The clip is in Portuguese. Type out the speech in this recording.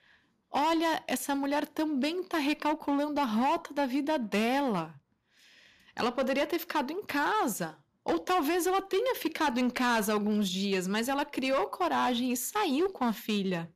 olha, essa mulher também tá recalculando a rota da vida dela. Ela poderia ter ficado em casa, ou talvez ela tenha ficado em casa alguns dias, mas ela criou coragem e saiu com a filha